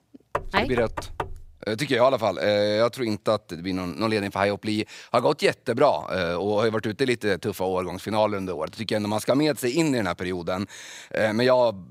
Så det blir Nej. rätt? Tycker jag i alla fall. Jag tror inte att det blir någon ledning för High Det har gått jättebra och har varit ute i lite tuffa årgångsfinaler. Det ändå man ska med sig in i den här perioden. Men jag